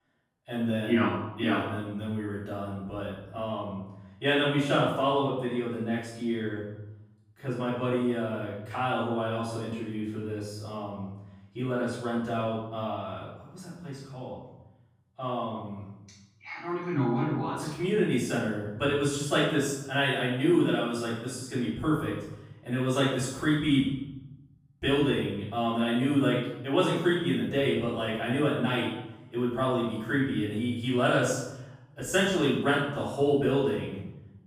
and then yeah, yeah, yeah and then then we were done but um yeah and then we shot a follow up video the next year cuz my buddy uh Kyle who I also interviewed for this um he let us rent out uh what was that place called um yeah, I don't even know what it was it's a community center but it was just like this and I I knew that I was like this is going to be perfect and it was like this creepy building um that I knew like it wasn't creepy in the day but like I knew at night it would probably be creepy and he he let us essentially rent the whole building